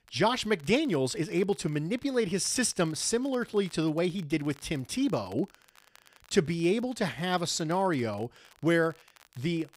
Josh McDaniels is able to manipulate his system similarly to the way he did with Tim Tebow to be able to have a scenario where the